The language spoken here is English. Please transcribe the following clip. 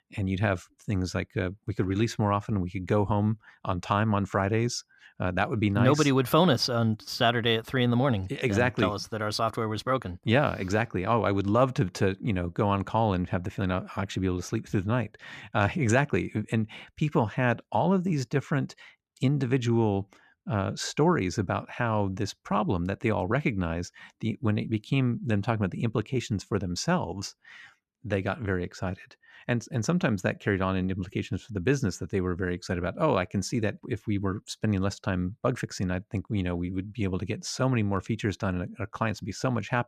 and you'd have things like uh, we could release more often we could go home on time on fridays uh, that would be nice nobody would phone us on saturday at three in the morning exactly tell us that our software was broken yeah exactly oh i would love to, to you know, go on call and have the feeling i'll actually be able to sleep through the night uh, exactly and people had all of these different individual uh, stories about how this problem that they all recognize, the, when it became them talking about the implications for themselves, they got very excited, and and sometimes that carried on in implications for the business that they were very excited about. Oh, I can see that if we were spending less time bug fixing, I think you know we would be able to get so many more features done, and our clients would be so much